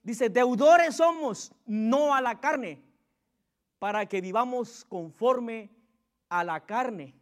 dice: deudores somos, no a la carne, para que vivamos conforme a la carne.